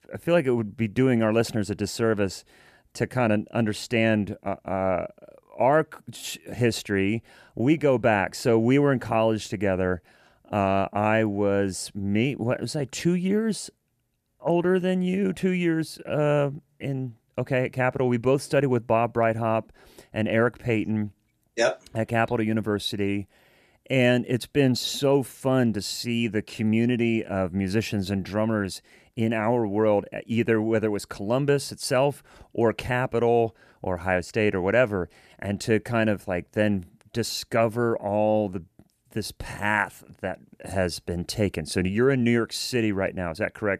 I, I feel like it would be doing our listeners a disservice to kind of understand uh, our ch- history. We go back, so we were in college together. Uh, I was me. What was I? Two years older than you two years uh, in okay at capitol we both studied with bob Breithop and eric payton yep. at capitol university and it's been so fun to see the community of musicians and drummers in our world either whether it was columbus itself or capitol or ohio state or whatever and to kind of like then discover all the this path that has been taken so you're in new york city right now is that